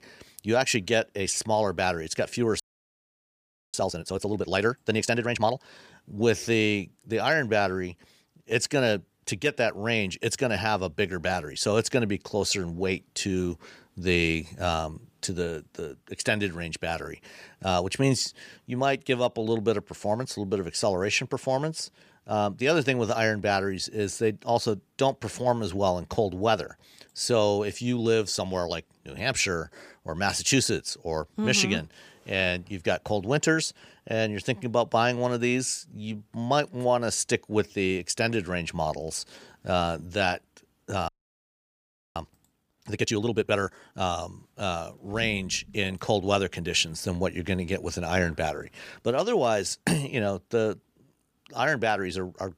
you actually get a smaller battery it's got fewer cells in it so it's a little bit lighter than the extended range model with the, the iron battery it's going to to get that range it's going to have a bigger battery so it's going to be closer in weight to the um, to the, the extended range battery uh, which means you might give up a little bit of performance a little bit of acceleration performance um, the other thing with iron batteries is they also don't perform as well in cold weather. So if you live somewhere like New Hampshire or Massachusetts or mm-hmm. Michigan, and you've got cold winters, and you're thinking about buying one of these, you might want to stick with the extended range models uh, that um, that get you a little bit better um, uh, range in cold weather conditions than what you're going to get with an iron battery. But otherwise, you know the Iron batteries are, are